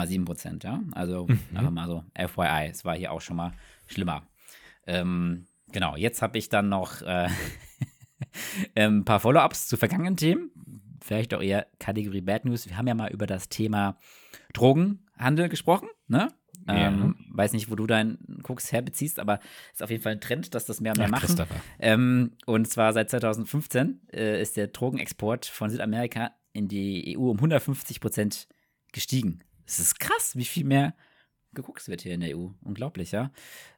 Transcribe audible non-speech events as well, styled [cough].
Prozent. Ja? Also, mhm. einfach mal so FYI, es war hier auch schon mal schlimmer. Ähm, genau, jetzt habe ich dann noch äh, [laughs] ein paar Follow-ups zu vergangenen Themen. Vielleicht auch eher Kategorie Bad News. Wir haben ja mal über das Thema Drogenhandel gesprochen, ne? Ähm, ja, ne? Weiß nicht, wo du deinen Koks herbeziehst, aber es ist auf jeden Fall ein Trend, dass das mehr und mehr macht. Ähm, und zwar seit 2015 äh, ist der Drogenexport von Südamerika in die EU um 150 Prozent gestiegen. Das ist krass, wie viel mehr geguckt wird hier in der EU. Unglaublich, ja. Äh,